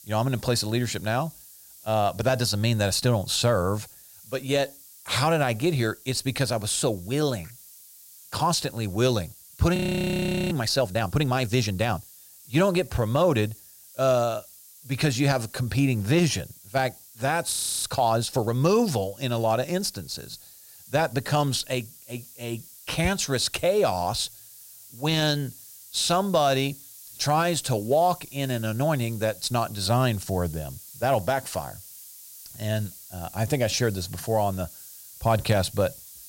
you know, I'm in a place of leadership now, uh, but that doesn't mean that I still don't serve. But yet, how did I get here? It's because I was so willing, constantly willing, putting myself down, putting my vision down. You don't get promoted uh, because you have a competing vision. In fact, that's cause for removal in a lot of instances. That becomes a, a a cancerous chaos when somebody tries to walk in an anointing that's not designed for them. That'll backfire. And uh, I think I shared this before on the podcast, but